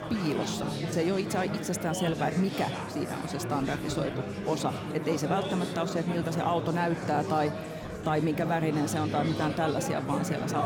piilossa. Se ei ole itsestään selvää, että mikä siinä on se standardisoitu osa. Että ei se välttämättä ole se, että miltä se auto näyttää tai, tai minkä värinen se on tai mitään tällaisia, vaan siellä